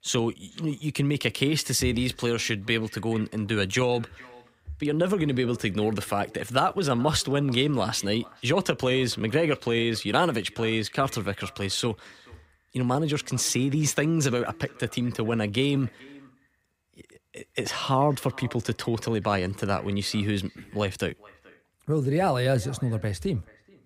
So you can make a case to say these players should be able to go and do a job, but you're never going to be able to ignore the fact that if that was a must win game last night, Jota plays, McGregor plays, Juranovic plays, Carter Vickers plays. So you know, managers can say these things about I picked a team to win a game. It's hard for people to totally buy into that when you see who's left out. Well, the reality is it's not their best team,